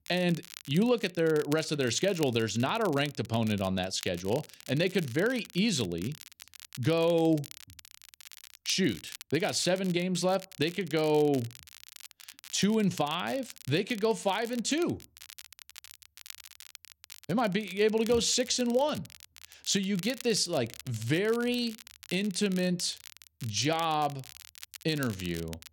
And you look at their rest of their schedule, there's not a ranked opponent on that schedule. And they could very easily go. Shoot, they got seven games left. They could go two and five. They could go five and two. They might be able to go six and one. So you get this like very intimate job interview